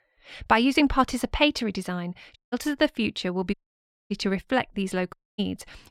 By using participatory design, shelters of the future will be likely to reflect these local needs